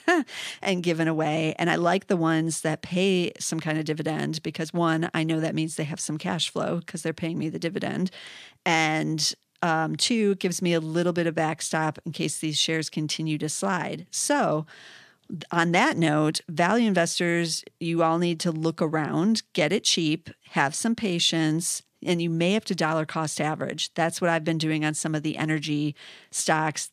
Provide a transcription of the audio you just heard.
and given away and i like the ones that pay some kind of dividend because one i know that means they have some cash flow because they're paying me the dividend and um, two it gives me a little bit of backstop in case these shares continue to slide so on that note value investors you all need to look around get it cheap have some patience and you may have to dollar cost average that's what i've been doing on some of the energy stocks